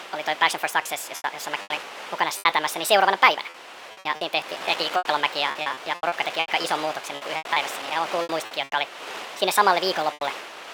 Oli toi Passion for Success, jossa, jossa Mäki olin mukana säätämässä, niin seuraavana päivänä. Ja siinä tehti, teki Koppelanmäki ja, ja, ja porukka teki aika ison muutoksen niin kuin yhdessä päivässä. Ja on kuullut muistakin, jotka oli sinne samalle viikonlopulle